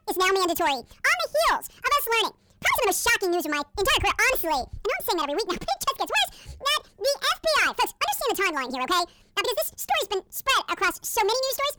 is now mandatory on the heels of us learning. Probably some of the most shocking news of my entire career, honestly. I know I'm saying that every week now, but it just gets worse. That the FBI, folks, understand the timeline here, okay? Uh, because this story's been spread across so many news stories.